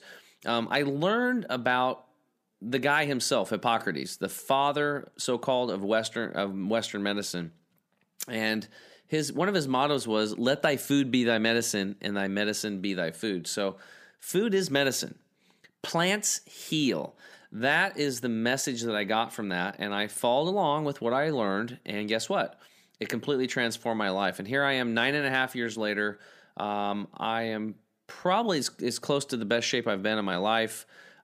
Um, I learned about. The guy himself, Hippocrates, the father, so called of Western of Western medicine, and his one of his mottos was "Let thy food be thy medicine, and thy medicine be thy food." So, food is medicine. Plants heal. That is the message that I got from that, and I followed along with what I learned. And guess what? It completely transformed my life. And here I am, nine and a half years later. Um, I am probably as, as close to the best shape I've been in my life.